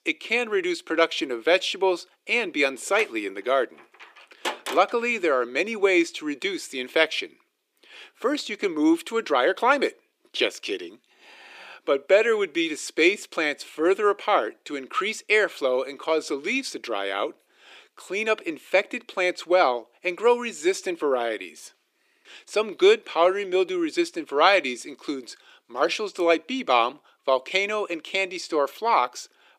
it can reduce production of vegetables and be unsightly in the garden. Luckily, there are many ways to reduce the infection. First, you can move to a drier climate. Just kidding. But better would be to space plants further apart to increase airflow and cause the leaves to dry out. Clean up infected plants well and grow resistant varieties. Some good powdery mildew resistant varieties includes Marshall's Delight Bee Balm, Volcano and Candy Store Phlox,